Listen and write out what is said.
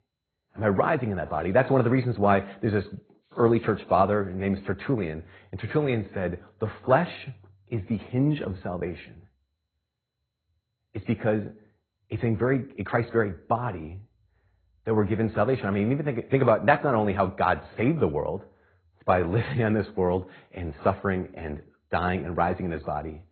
By rising in that body, that's one of the reasons why there's this early church father named Tertullian, and Tertullian said the flesh is the hinge of salvation. It's because it's in very in Christ's very body that we're given salvation. I mean, even think, think about that's not only how God saved the world, it's by living on this world and suffering and dying and rising in His body.